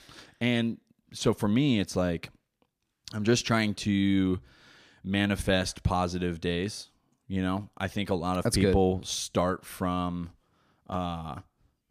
And so for me it's like I'm just trying to manifest positive days, you know. I think a lot of That's people good. start from uh